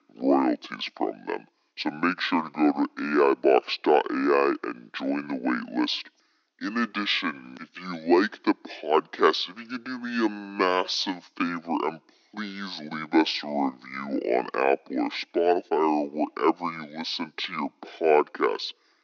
royalties from them so make sure to go to aibox.ai and join the waitlist in addition if you like the podcast if you could do me a massive favor and please leave us a review on apple or spotify or wherever you listen to your podcast